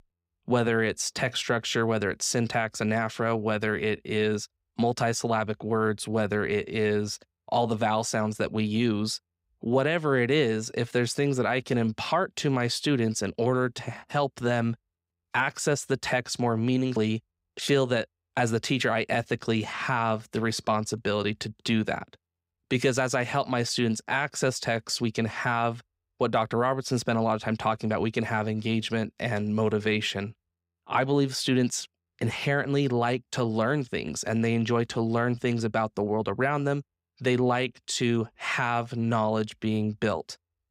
whether it's text structure, whether it's syntax, anaphora, whether it is multisyllabic words, whether it is all the vowel sounds that we use, whatever it is, if there's things that I can impart to my students in order to help them access the text more meaningfully, feel that as the teacher, I ethically have the responsibility to do that. Because as I help my students access text, we can have. What Dr. Robertson spent a lot of time talking about, we can have engagement and motivation. I believe students inherently like to learn things and they enjoy to learn things about the world around them. They like to have knowledge being built.